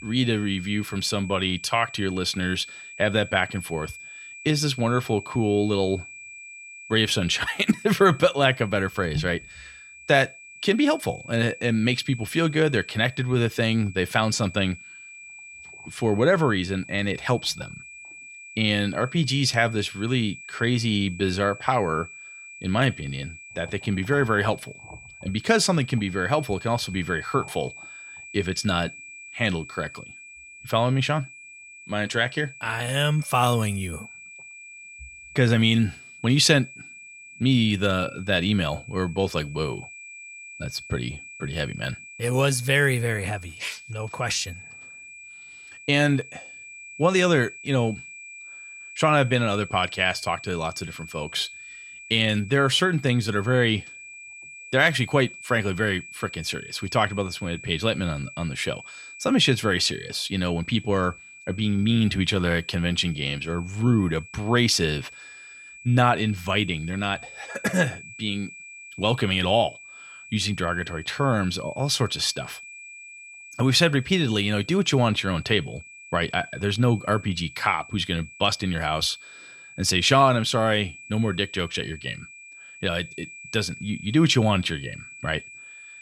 read a review from somebody, talk to your listeners, have that back and forth is this wonderful, cool little ray of sunshine, for lack of a better phrase, right? That can be helpful and it, it makes people feel good. They're connected with a the thing, they found something for whatever reason, and it helps them. And RPGs have this really crazy bizarre power, in my opinion, that they can be very, very helpful. And because something can be very helpful, it can also be very hurtful if it's not handled correctly. You following me, Sean? Am I on track here? I am following you. Cause I mean, when you sent me the that email, we were both like, whoa, that's pretty, pretty heavy, man. It was very, very heavy. No question. And one of the other, you know. Sean and I have been on other podcasts, talked to lots of different folks, and there are certain things that are very, they're actually quite frankly very freaking serious. We talked about this when we had Paige Lightman on, on the show. Some of this shit's very serious. You know, when people are, are being mean to each other at convention games or rude, abrasive, not inviting, they're not being welcoming at all, using derogatory terms, all sorts of stuff. And we've said repeatedly, you know, do what you want at your own table right I, there's no rpg cop who's going to bust in your house and say sean i'm sorry no more dick jokes at your game you know it, it doesn't you, you do what you want at your game right